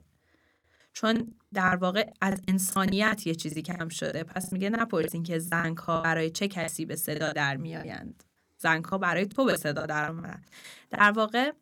چون در واقع از انسانیت یه چیزی کم شده پس میگه نپرسین که زنگ ها برای چه کسی به صدا در میآیند. زنگ ها برای تو به صدا در در واقع